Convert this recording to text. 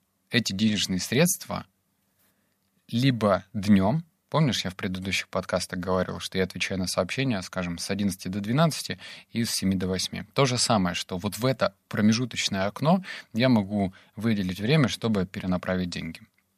эти денежные средства либо днем помнишь я в предыдущих подкастах говорил что я отвечаю на сообщения скажем с 11 до 12 и с 7 до 8 то же самое что вот в это промежуточное окно я могу выделить время чтобы перенаправить деньги